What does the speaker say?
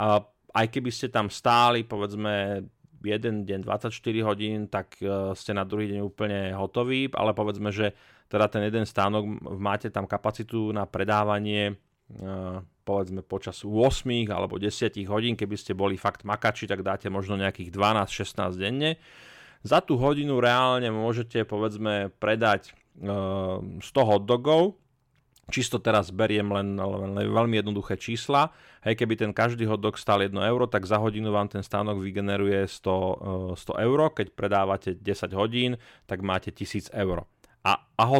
A aj keby ste tam stáli povedzme jeden deň 24 hodín tak ste na druhý deň úplne hotoví ale povedzme, že teda ten jeden stánok máte tam kapacitu na predávanie povedzme počas 8 alebo 10 hodín keby ste boli fakt makači tak dáte možno nejakých 12-16 denne za tú hodinu reálne môžete povedzme predať 100 hotdogov čisto teraz beriem len, len veľmi jednoduché čísla Hej, keby ten každý hodok stal 1 euro tak za hodinu vám ten stánok vygeneruje 100, 100 euro keď predávate 10 hodín tak máte 1000 euro a, a